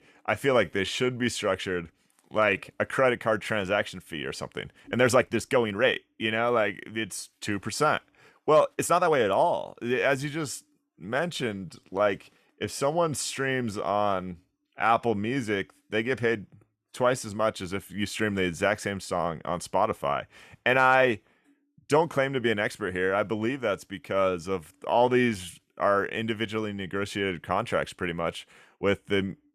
I feel like they should be structured like a credit card transaction fee or something, and there's like this going rate, you know? Like it's two percent. Well, it's not that way at all. As you just mentioned, like. If someone streams on Apple Music, they get paid twice as much as if you stream the exact same song on Spotify. And I don't claim to be an expert here. I believe that's because of all these are individually negotiated contracts pretty much with the